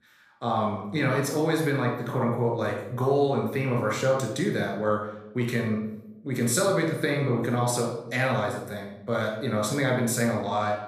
um, you know, it's always been like the quote unquote like goal and theme of our show to do that, where we can, we can celebrate the thing, but we can also analyze the thing. But, you know, something I've been saying a lot,